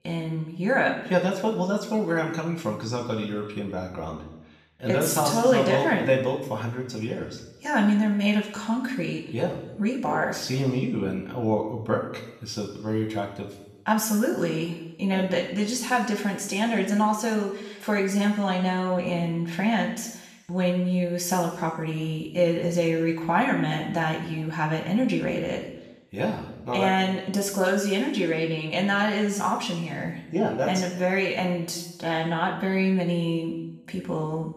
in Europe? Yeah, that's what, well, that's where I'm coming from because I've got a European background that's totally are built, different. They built for hundreds of years. Yeah, I mean they're made of concrete. Yeah, rebar, or CMU, and or, or brick. It's a very attractive. Absolutely, you know, and- they, they just have different standards. And also, for example, I know in France, when you sell a property, it is a requirement that you have it energy rated. Yeah, and that- disclose the energy rating, and that is option here. Yeah, that's- and very, and uh, not very many. People